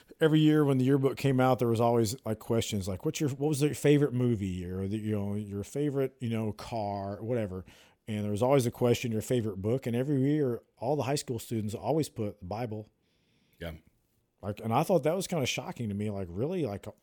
Every year when the yearbook came out, there was always like questions like, "What's your what was your favorite movie?" or you know your favorite you know car, or whatever. And there was always a question, your favorite book. And every year, all the high school students always put the Bible. Yeah. And I thought that was kind of shocking to me. Like, really? Like,